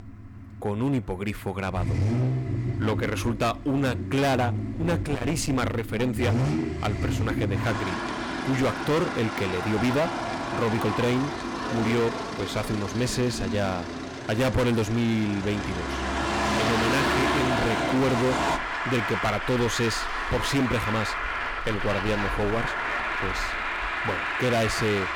con un hipogrifo grabado, lo que resulta una clara, una clarísima referencia al personaje de Hagrid, cuyo actor, el que le dio vida, Robbie Coltrane, murió pues hace unos meses allá allá por el 2022. En homenaje, en recuerdo, del que para todos es por siempre jamás el guardián de Hogwarts. Pues bueno, queda ese,